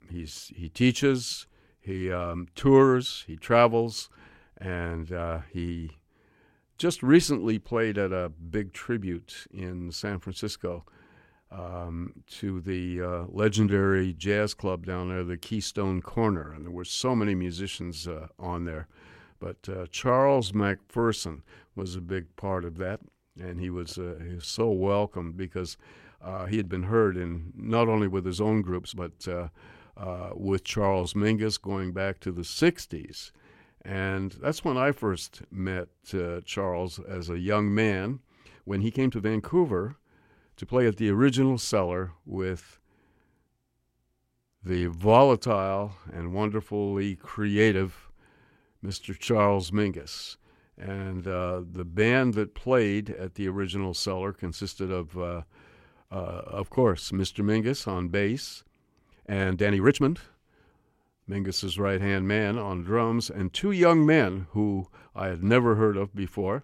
he's, he teaches, he um, tours, he travels, and uh, he just recently played at a big tribute in San Francisco. Um, to the uh, legendary jazz club down there, the Keystone Corner, and there were so many musicians uh, on there. But uh, Charles McPherson was a big part of that, and he was, uh, he was so welcomed because uh, he had been heard in not only with his own groups, but uh, uh, with Charles Mingus going back to the 60s. And that's when I first met uh, Charles as a young man when he came to Vancouver. To play at the original cellar with the volatile and wonderfully creative Mr. Charles Mingus. And uh, the band that played at the original cellar consisted of, uh, uh, of course, Mr. Mingus on bass and Danny Richmond, Mingus's right hand man on drums, and two young men who I had never heard of before